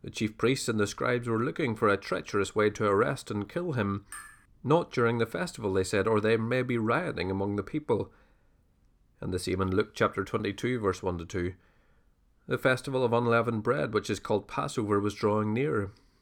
the chief priests and the scribes were looking for a treacherous way to arrest and kill him not during the festival they said or there may be rioting among the people and the same in luke chapter twenty two verse one to two the festival of unleavened bread which is called passover was drawing near